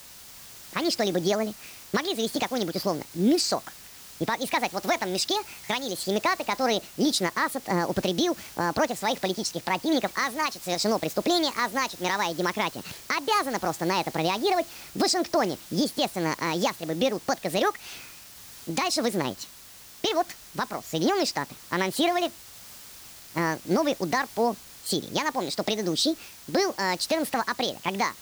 Они что-либо делали, могли завести какой-нибудь условно мешок и сказать вот в этом мешке хранились химикаты, которые лично Асад употребил против своих политических противников, а значит совершено преступление, а значит мировая демократия обязана просто на это прореагировать в Вашингтоне. Естественно ястребы берут под козырек. Дальше вы знаете. Теперь вот вопрос: Соединенные Штаты анонсировали новый удар по Сирии. Я напомню, что предыдущий был 14 апреля, когда